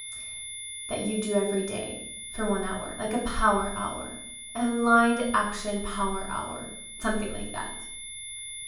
that you do every day for 1 hour like a power hour aligned action power hour something like that